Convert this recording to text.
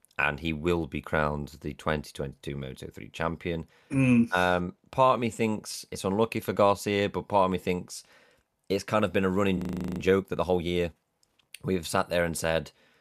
and he will be crowned the 2022 Moto3 champion. Mm. Um, Part of me thinks it's unlucky for Garcia, but part of me thinks it's kind of been a running joke that the whole year we've sat there and said,